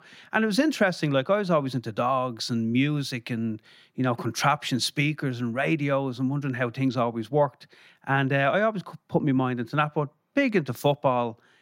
And it was interesting. Like I was always into dogs and music and you know contraption speakers and radios and wondering how things always worked. And uh, I always put my mind into that. But big into football.